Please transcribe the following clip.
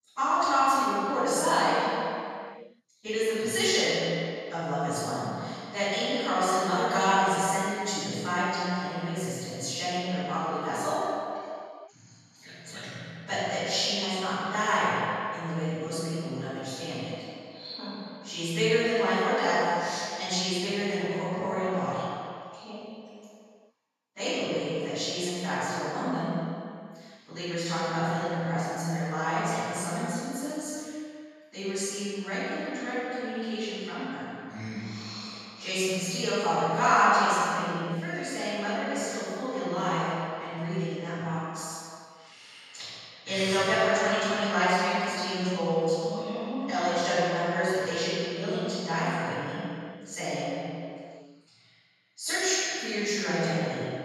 autopsy report aside, it is the position of Love has won that Amy Carlson, Mother God, has ascended to the 5D plane of existence, shedding her bodily vessel. Yeah, Vicodin. But that she has not died in the way that most people would understand it. Huh. She is bigger than life or death, and she is bigger than a corporeal body. Okay. They believe that she is, in fact, still among them. Believers talk about feeling her presence in their lives, and in some instances, they receive regular direct communication from her. Mm. Jason Castillo, Father God, takes his claim even further, saying, Mother is still fully alive and breathing in that box. In a November 2020 live stream, Castillo told Boy, I hope LHW members that they should be willing to die for Amy, saying, Search for your true identity,